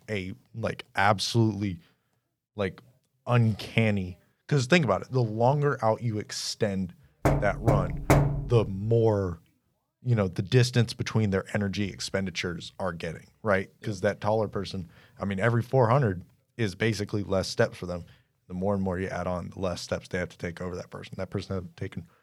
a like absolutely like uncanny because think about it the longer out you extend that run the more you know the distance between their energy expenditures are getting right because that taller person i mean every 400 is basically less steps for them the more and more you add on the less steps they have to take over that person that person have taken